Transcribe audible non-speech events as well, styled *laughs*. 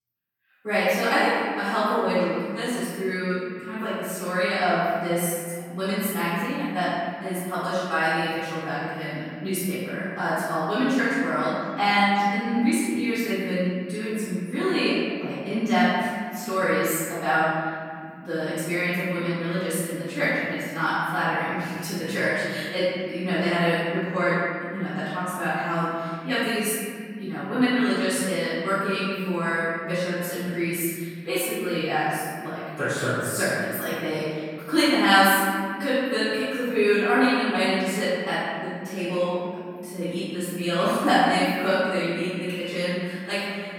right so i think a helpful way to look at this is through kind of like the story of this women's magazine that is published by the official vatican newspaper uh, it's called women church world and in recent years they've been doing some really like in-depth stories about the experience of women religious in the church and it's not flattering *laughs* to the church it, you know they had a report you know that talks about how you have these you Know women religious uh, working for bishops and priests basically as like their servants, servants like they clean the house, cook the kick the food, aren't even invited to sit at the table to eat this meal that they've cooked, they eat in the kitchen like,